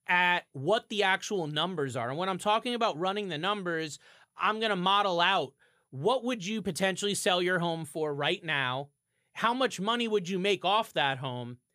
at what the actual numbers are and when i'm talking about running the numbers i'm going to model out what would you potentially sell your home for right now how much money would you make off that home